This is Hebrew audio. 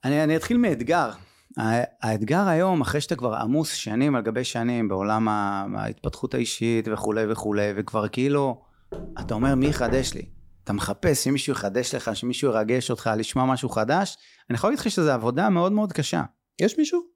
אני, אני אתחיל מאתגר. האתגר היום, אחרי שאתה כבר עמוס שנים על גבי שנים בעולם ההתפתחות האישית וכולי וכולי, וכבר כאילו... אתה אומר, מי יחדש לי? אתה מחפש שמישהו יחדש לך, שמישהו ירגש אותך, לשמוע משהו חדש? אני יכול להגיד לך שזו עבודה מאוד מאוד קשה. יש מישהו?